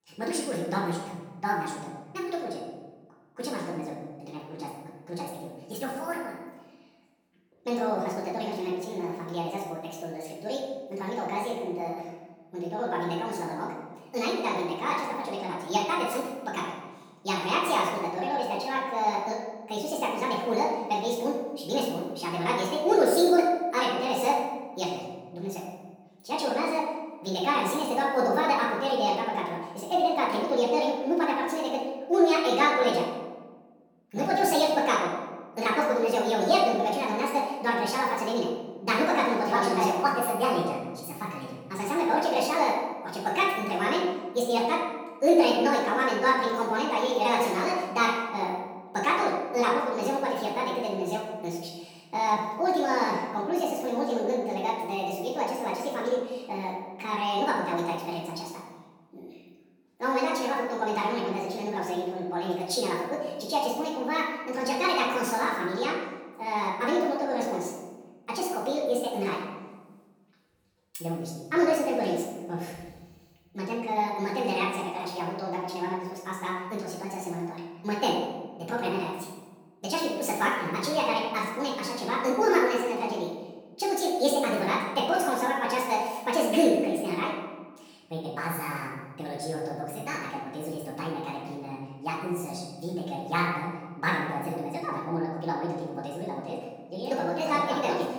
Mă duc și furzic, Doamne ajută. Doamne ajută. Mi-am făcut o cruce. Cu ce mă ajută Dumnezeu pentru că mi-am făcut crucea asta? Crucea respectivă. Este o formă pentru ascultătorii noștri mai puțin familiarizați cu textul scripturii, într-o anumită ocazie când Mântuitorul va vindeca un slăbănog, înainte de a-l vindeca, acesta face o declarație, iertate sunt păcatele. Iar reacția ascultătorilor este acela că, că Isus este acuzat de hulă pentru că ei spun, și bine spun, și adevărat este, unul singur are putere să ierte Sist. Dumnezeu. Ceea ce urmează, vindecarea în sine, este doar o dovadă a puterii de a ierta păcatelor. Este evident că atributul iertării nu, nu poate aparține decât unuia egal cu legea. Like. Nu pot eu să iert păcatul în raport cu Dumnezeu. Eu iert în rugăciunea domnească doar greșeala față de mine, dar nu păcatul împotriva doar lui. Cel Dumnezeu. Care poate să dea legea și să facă legea. Asta înseamnă că orice greșeală, orice păcat între oameni, este iertat între noi ca oameni doar prin componenta ei relațională, dar păcatul în raport cu Dumnezeu nu poate fi iertat decât de Dumnezeu însuși ultimă concluzie, să spunem, ultim în gând legat de, de subiectul acesta, la acestei familii uh, care nu va putea uita experiența aceasta. La un moment dat cineva a făcut un comentariu, nu mai contează cine, nu vreau să intru în polemică cine l-a făcut, ci ceea ce spune cumva, într-o încercare de a consola familia, uh, a venit următorul răspuns. Acest copil este în rai. De unde știi? Amândoi suntem părinți. Of. Mă, tem că, mă tem de reacția pe care aș fi avut-o dacă cineva mi-ar fi spus asta într-o situație asemănătoare. Mă tem de propria mea reacție. De ce aș fi putut să fac mm-hmm. acelui care ar spune așa ceva în urma unei asemenea tragedii? Cel puțin este adevărat? Te poți consola cu, această, cu acest gând că este în rai? Păi pe baza... Teologii ortodoxe, da, dacă botezul este o taină care prin ea însăși vine că iartă, bagă în împărăția lui Dumnezeu, da, dacă omul, copilul a murit în timpul botezului, la botez, el e... După botez, după dar, după, dar după, no. evident. Okay.